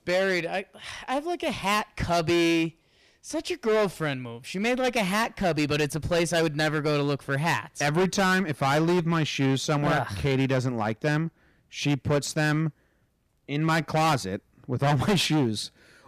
buried. I I have like a hat cubby. Such a girlfriend move. She made like a hat cubby, but it's a place I would never go to look for hats. Every time if I leave my shoes somewhere, Ugh. Katie doesn't like them. She puts them in my closet with all my shoes